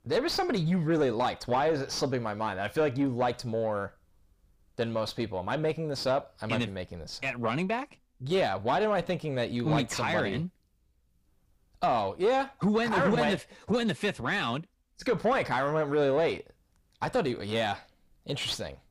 there was somebody you really liked why is it slipping my mind i feel like you liked more than most people. Am I making this up? I'm be making this. up. At running back? Yeah. Why am I thinking that you like Kyron? Somebody? Oh, yeah. Who went? Kyron who went, went. who, went the, f- who went the fifth round? It's a good point. Kyron went really late. I thought he. Yeah. Interesting.